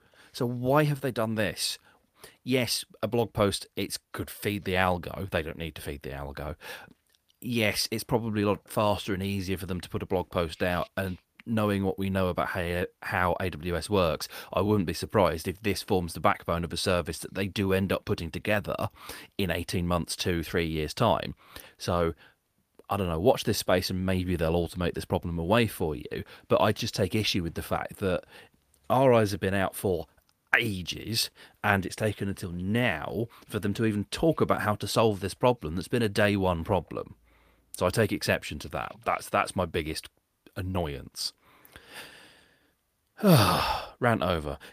So why have they done this? Yes, a blog post it's could feed the algo. They don't need to feed the algo. Yes, it's probably a lot faster and easier for them to put a blog post out and knowing what we know about how, how AWS works I wouldn't be surprised if this forms the backbone of a service that they do end up putting together in 18 months to three years time so I don't know watch this space and maybe they'll automate this problem away for you but I just take issue with the fact that our eyes have been out for ages and it's taken until now for them to even talk about how to solve this problem that's been a day one problem so I take exception to that that's, that's my biggest Annoyance. Rant over.